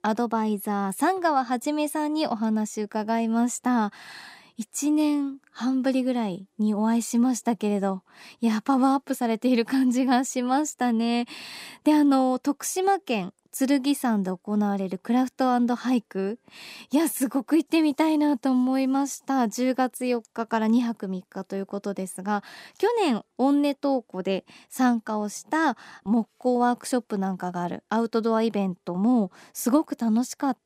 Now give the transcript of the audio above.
アドバイザーさ川はじめさんにお話を伺いました1年半ぶりぐらいにお会いしましたけれどいやパワーアップされている感じがしましたねであの徳島県剣さんで行われるクラフトハイクいやすごく行ってみたいなと思いました10月4日から2泊3日ということですが去年オンネトーコで参加をした木工ワークショップなんかがあるアウトドアイベントもすごく楽しかっ